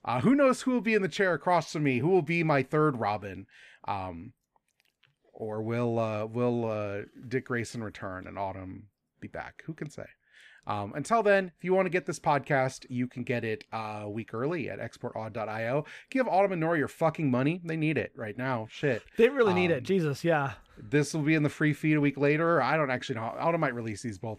uh who knows who will be in the chair across from me who will be my third robin um or will uh will uh dick grayson return and autumn be back who can say um, until then, if you want to get this podcast, you can get it uh, a week early at exportaud.io. Give nor your fucking money; they need it right now. Shit, they really um, need it. Jesus, yeah. This will be in the free feed a week later. I don't actually know. Autumn might release these